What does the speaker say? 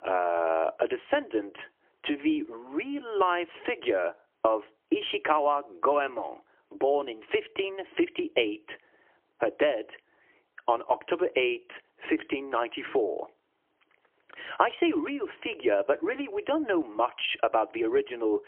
a descendant to the real life figure of Ishikawa Goemon, born in 1558, her dead. On October 8, 1594. I say real figure but really we don't know much about the original